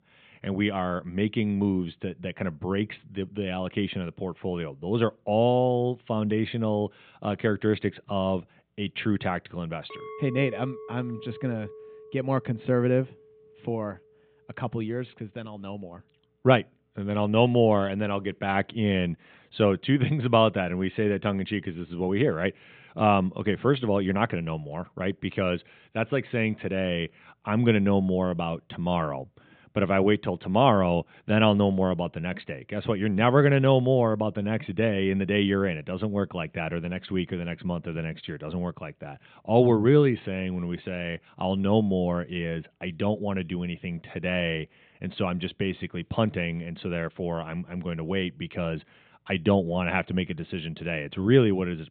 and we are making moves that, that kind of breaks the, the allocation of the portfolio those are all foundational uh, characteristics of a true tactical investor hey nate i'm, I'm just going to get more conservative for a couple years because then i'll know more right and then i'll know more and then i'll get back in so two things about that and we say that tongue-in-cheek because this is what we hear right um, okay first of all you're not going to know more right because that's like saying today i'm going to know more about tomorrow but if I wait till tomorrow, then I'll know more about the next day. Guess what? You're never going to know more about the next day in the day you're in. It doesn't work like that, or the next week, or the next month, or the next year. It doesn't work like that. All we're really saying when we say I'll know more is I don't want to do anything today. And so I'm just basically punting. And so therefore, I'm, I'm going to wait because I don't want to have to make a decision today. It's really what it is.